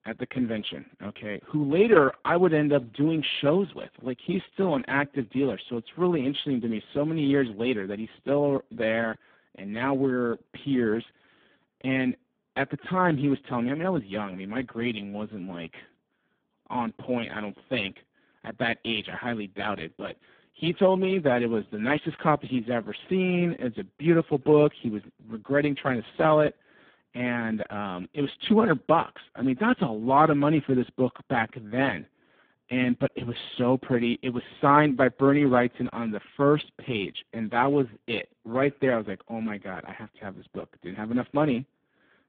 at the convention, okay, who later I would end up doing shows with. Like, he's still an active dealer. So, it's really interesting to me, so many years later, that he's still there. And now we're peers. And at the time, he was telling me, I mean, I was young. I mean, my grading wasn't like on point, I don't think, at that age. I highly doubt it. But he told me that it was the nicest copy he's ever seen. It's a beautiful book. He was regretting trying to sell it. And um, it was 200 bucks. I mean, that's a lot of money for this book back then. And but it was so pretty. It was signed by Bernie Wrightson on the first page, and that was it right there. I was like, oh my god, I have to have this book. I didn't have enough money,